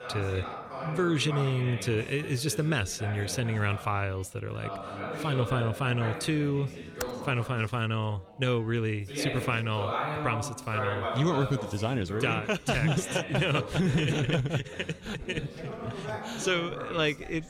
to versioning to it's just a mess, and you're sending around files that are like final, final, final, two, final, final, final, no, really, super final. I promise it's final. You weren't working with the designers, right? Dot text. <you know? laughs> so, like, it.